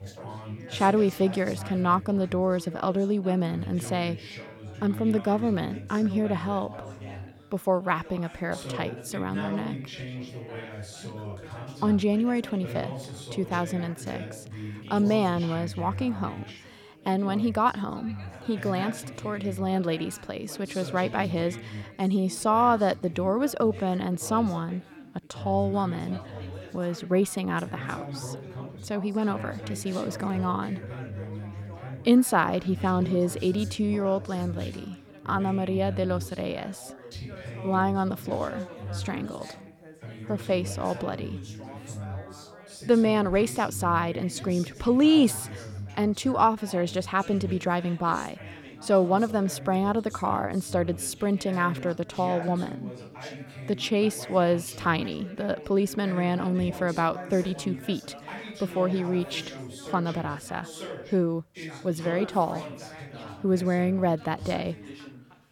Shadowy figures can knock on the doors of elderly women and say, I'm from the government. I'm here to help, before wrapping a pair of tights around their neck. On January 25th, 2006, a man was walking home, and when he got home, he glanced toward his landlady's place, which was right by his, and he saw that the door was open and someone, a tall woman, was racing out of the house. So he went over to see what was going on. Inside, he found his 82 year old landlady, Ana Maria de los Reyes, lying on the floor, strangled, her face all bloody. The man raced outside and screamed, "Police!" and two officers just happened to be driving by, so one of them sprang out of the car and started sprinting after the tall woman. The chase was tiny. The policeman ran only for about thirty-two feet before he reached Juana Barraza, who was very tall, who was wearing red that day.